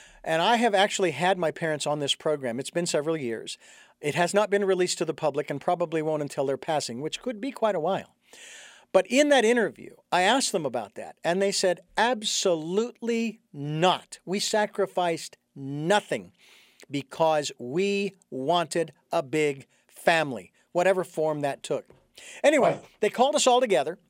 And I have actually had my parents on this program. It's been several years. It has not been released to the public and probably won't until their passing, which could be quite a while but in that interview i asked them about that and they said absolutely not we sacrificed nothing because we wanted a big family whatever form that took anyway they called us all together